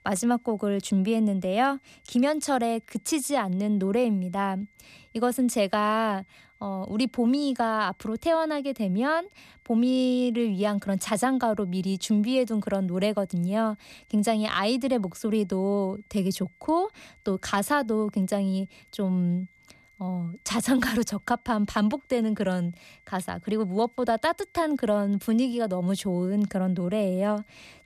마지막 곡을 준비했는데요. 김현철의 그치지 않는 노래입니다. 이것은 제가 어, 우리 봄이가 앞으로 태어나게 되면 봄이를 위한 그런 자장가로 미리 준비해 둔 그런 노래거든요. 굉장히 아이들의 목소리도 되게 좋고 또 가사도 굉장히 좀, 어, 자장가로 적합한 반복되는 그런 가사. 그리고 무엇보다 따뜻한 그런 분위기가 너무 좋은 그런 노래예요.